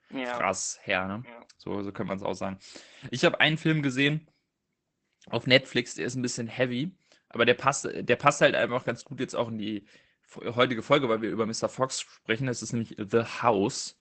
ja. her. Ne? Ja. So, so könnte man es auch sagen. Ich habe einen Film gesehen auf Netflix, der ist ein bisschen heavy. Aber der passt, der passt halt einfach ganz gut jetzt auch in die f- heutige Folge, weil wir über Mr. Fox sprechen. Das ist nämlich The House.